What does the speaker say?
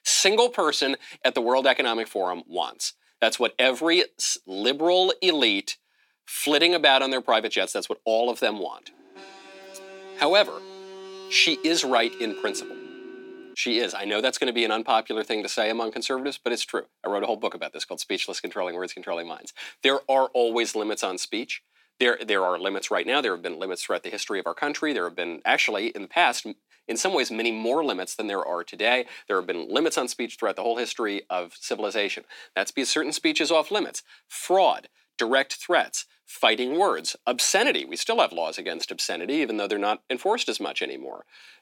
single person at the World Economic Forum wants. That's what every liberal elite flitting about on their private jets, that's what all of them want. However, she is right in principle. She is. I know that's going to be an unpopular thing to say among conservatives, but it's true. I wrote a whole book about this called Speechless Controlling Words, Controlling Minds. There are always limits on speech. There, there are limits right now. There have been limits throughout the history of our country. There have been, actually, in the past, in some ways, many more limits than there are today. There have been limits on speech throughout the whole history of civilization. That's because certain speech is off limits. Fraud, direct threats fighting words, obscenity. We still have laws against obscenity even though they're not enforced as much anymore.